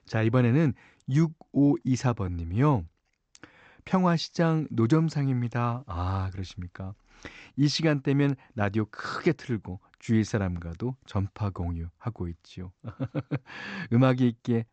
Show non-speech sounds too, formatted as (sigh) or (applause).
자, 이번에는 6524번 님이요. 평화시장 노점상입니다. 아, 그러십니까? 이 시간 대면 라디오 크게 틀고, 주위 사람과도 전파 공유하고 있지요. (laughs) 음악이 있게